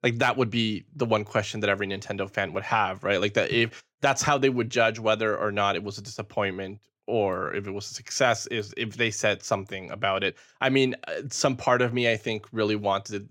like that would be the one question that every nintendo fan would have right like that if that's how they would judge whether or not it was a disappointment or if it was a success is if, if they said something about it i mean some part of me i think really wanted